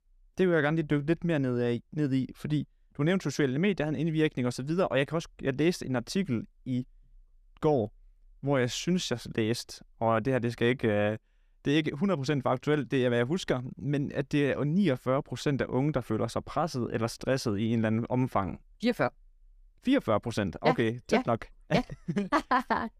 det vil jeg gerne lige dykke lidt mere ned, ned i, fordi du nævnte sociale medier, en indvirkning osv., og, så videre, og jeg kan også jeg læste en artikel i går, hvor jeg synes, jeg læste, og det her, det skal ikke, uh, det er ikke 100% faktuelt, det er hvad jeg husker, men at det er jo 49% af unge, der føler sig presset eller stresset i en eller anden omfang. 44. 44%? Okay, ja, tæt ja, nok. Ja.